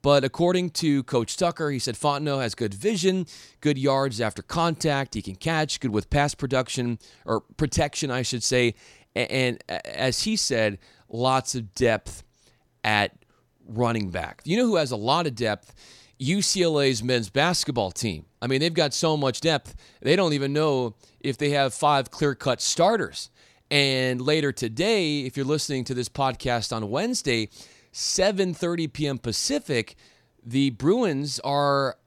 But according to Coach Tucker, he said Fontenot has good vision, good yards after contact, he can catch, good with pass production, or protection, I should say. A- and a- as he said, lots of depth at running back. You know who has a lot of depth? UCLA's men's basketball team. I mean, they've got so much depth, they don't even know if they have five clear cut starters. And later today, if you're listening to this podcast on Wednesday, 7 30 p.m. Pacific, the Bruins are